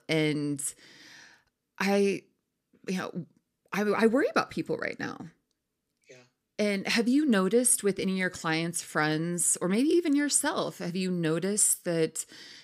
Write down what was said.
and I, you know, I I worry about people right now. Yeah. And have you noticed with any of your clients, friends, or maybe even yourself, have you noticed that